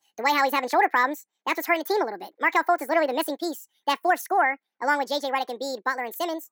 the way how he's having shoulder problems, that's what's hurting the team a little bit. Markel Fultz is literally the missing piece, that fourth scorer, along with JJ Redick and Bede, Butler and Simmons,